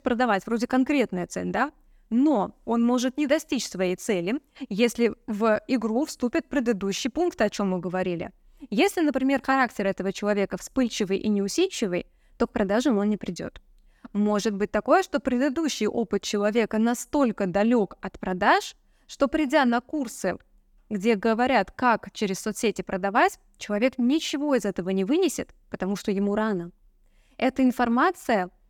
продавать вроде конкретная цель, да, но он может не достичь своей цели, если в игру вступят предыдущие пункты, о чем мы говорили. Если, например, характер этого человека вспыльчивый и неусидчивый, то к продажам он не придет. Может быть такое, что предыдущий опыт человека настолько далек от продаж, что придя на курсы, где говорят, как через соцсети продавать, человек ничего из этого не вынесет, потому что ему рано. Эта информация